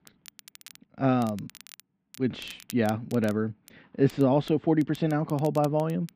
um, which, yeah, whatever. This is also 40% alcohol by volume.